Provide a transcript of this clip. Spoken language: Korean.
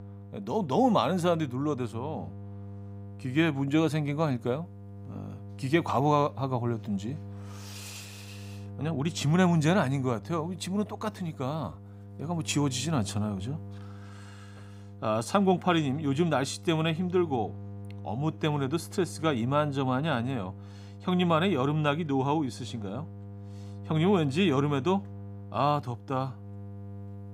너무, 너무 많은 사람들이 눌러야 돼서 기계 문제가 생긴 거 아닐까요? 기계 과부하가 걸렸든지. 우리 지문의 문제는 아닌 것 같아요. 우리 지문은 똑같으니까, 얘가 뭐 지워지진 않잖아요. 그죠? 아, 3 0 8 2님 요즘 날씨 때문에 힘들고, 업무 때문에도 스트레스가 이만저만이 아니에요. 형님 안에 여름나기 노하우 있으신가요? 형님은 왠지 여름에도, 아, 덥다.